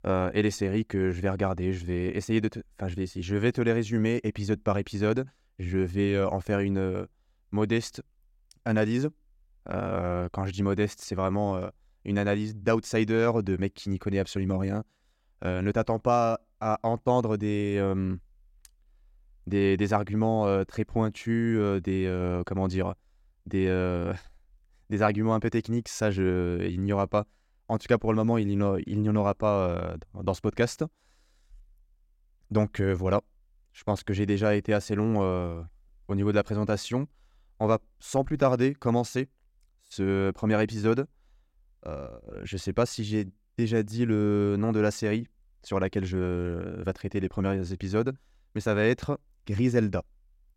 euh, et les séries que je vais regarder, je vais essayer de, te enfin je vais essayer, je vais te les résumer épisode par épisode, je vais en faire une euh, modeste analyse. Euh, quand je dis modeste, c'est vraiment euh, une analyse d'outsider, de mec qui n'y connaît absolument rien. Euh, ne t'attends pas à entendre des, euh, des, des arguments euh, très pointus, euh, des, euh, comment dire, des, euh, des arguments un peu techniques. Ça, je, il n'y aura pas. En tout cas, pour le moment, il, en a, il n'y en aura pas euh, dans ce podcast. Donc euh, voilà. Je pense que j'ai déjà été assez long euh, au niveau de la présentation. On va sans plus tarder commencer. Ce premier épisode, euh, je ne sais pas si j'ai déjà dit le nom de la série sur laquelle je vais traiter les premiers épisodes, mais ça va être Griselda.